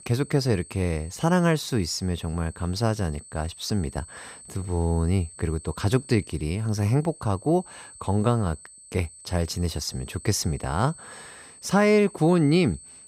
계속해서 이렇게 사랑할 수 있으면 정말 감사하지 않을까 싶습니다. 두 분이, 그리고 또 가족들끼리 항상 행복하고 건강하게 네, 잘 지내셨으면 좋겠습니다. 사일 구호 님.